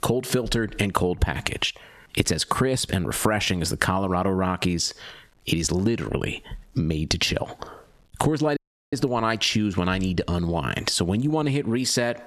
cold filtered, and cold packaged. It's as crisp and refreshing as the Colorado Rockies. It is literally made to chill. Coors Light is the one I choose when I need to unwind. So when you want to hit reset,